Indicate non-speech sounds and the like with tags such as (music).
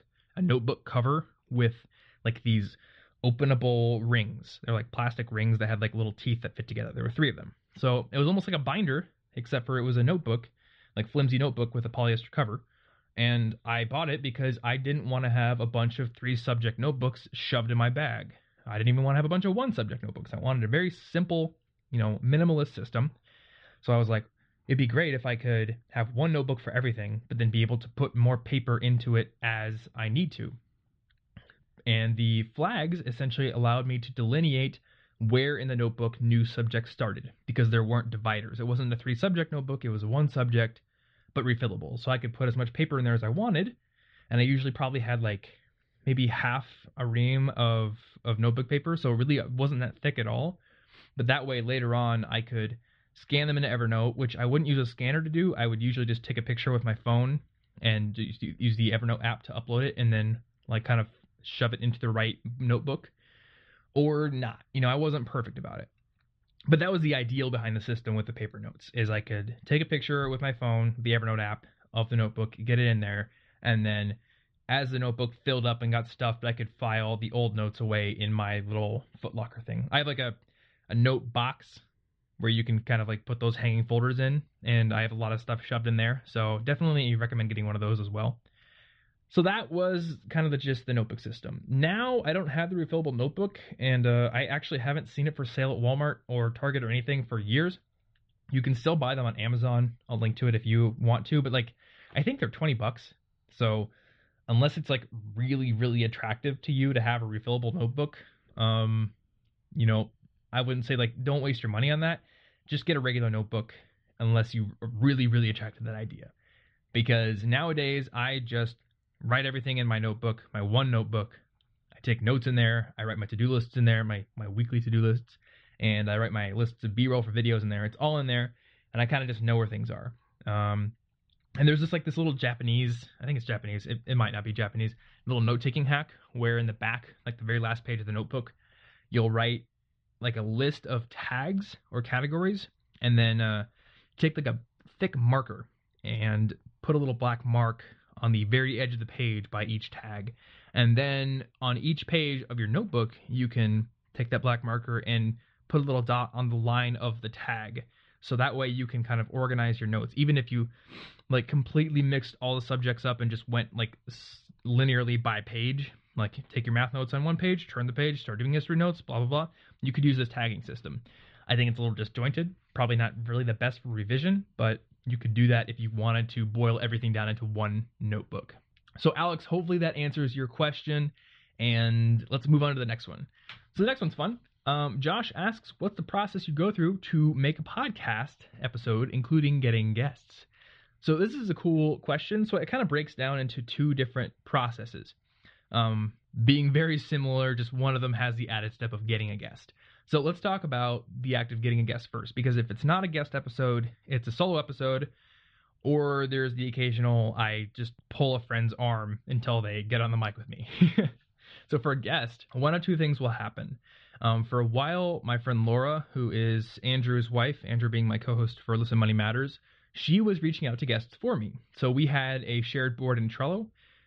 a notebook cover with like these openable rings they're like plastic rings that had like little teeth that fit together there were three of them so it was almost like a binder except for it was a notebook like flimsy notebook with a polyester cover and i bought it because i didn't want to have a bunch of three subject notebooks shoved in my bag i didn't even want to have a bunch of one subject notebooks i wanted a very simple you know minimalist system so i was like It'd be great if I could have one notebook for everything, but then be able to put more paper into it as I need to. And the flags essentially allowed me to delineate where in the notebook new subjects started because there weren't dividers. It wasn't a three subject notebook, it was one subject, but refillable. So I could put as much paper in there as I wanted. And I usually probably had like maybe half a ream of, of notebook paper. So it really wasn't that thick at all. But that way later on I could. Scan them into Evernote, which I wouldn't use a scanner to do. I would usually just take a picture with my phone and use the Evernote app to upload it, and then like kind of shove it into the right notebook, or not. You know, I wasn't perfect about it, but that was the ideal behind the system with the paper notes. Is I could take a picture with my phone, the Evernote app of the notebook, get it in there, and then as the notebook filled up and got stuffed, I could file the old notes away in my little footlocker thing. I have like a a note box. Where you can kind of like put those hanging folders in. And I have a lot of stuff shoved in there. So definitely recommend getting one of those as well. So that was kind of the just the notebook system. Now I don't have the refillable notebook and uh, I actually haven't seen it for sale at Walmart or Target or anything for years. You can still buy them on Amazon. I'll link to it if you want to. But like I think they're 20 bucks. So unless it's like really, really attractive to you to have a refillable notebook, um, you know. I wouldn't say like don't waste your money on that. Just get a regular notebook, unless you are really, really attracted to that idea. Because nowadays, I just write everything in my notebook, my one notebook. I take notes in there. I write my to-do lists in there, my my weekly to-do lists, and I write my lists of b-roll for videos in there. It's all in there, and I kind of just know where things are. Um, and there's just like this little Japanese, I think it's Japanese. It, it might not be Japanese. Little note-taking hack where in the back, like the very last page of the notebook, you'll write like a list of tags or categories and then uh, take like a thick marker and put a little black mark on the very edge of the page by each tag and then on each page of your notebook you can take that black marker and put a little dot on the line of the tag so that way you can kind of organize your notes even if you like completely mixed all the subjects up and just went like linearly by page like, take your math notes on one page, turn the page, start doing history notes, blah, blah, blah. You could use this tagging system. I think it's a little disjointed, probably not really the best for revision, but you could do that if you wanted to boil everything down into one notebook. So, Alex, hopefully that answers your question. And let's move on to the next one. So, the next one's fun. Um, Josh asks, What's the process you go through to make a podcast episode, including getting guests? So, this is a cool question. So, it kind of breaks down into two different processes. Um being very similar, just one of them has the added step of getting a guest. So let's talk about the act of getting a guest first because if it's not a guest episode, it's a solo episode, or there's the occasional I just pull a friend's arm until they get on the mic with me. (laughs) so for a guest, one of two things will happen. Um, for a while, my friend Laura, who is Andrew's wife, Andrew being my co-host for Listen Money Matters, she was reaching out to guests for me. So we had a shared board in Trello